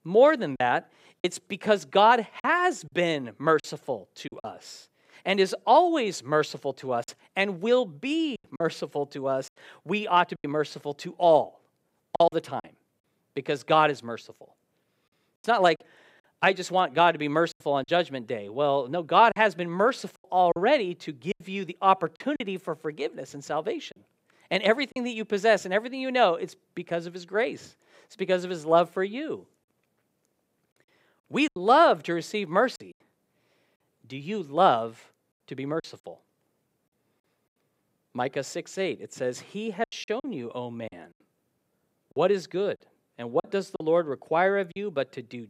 More than that, it's because God has been merciful to us and is always merciful to us and will be merciful to us. We ought to be merciful to all, all the time, because God is merciful. It's not like I just want God to be merciful on judgment day. Well, no, God has been merciful already to give you the opportunity for forgiveness and salvation. And everything that you possess and everything you know, it's because of His grace, it's because of His love for you. We love to receive mercy. Do you love to be merciful? Micah 6 8, it says, He has shown you, O man, what is good, and what does the Lord require of you but to do